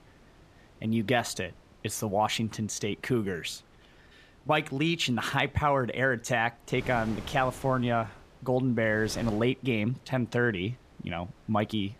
and you guessed it—it's the Washington State Cougars. Mike Leach and the high-powered air attack take on the California. Golden Bears in a late game, 10 30. You know, Mikey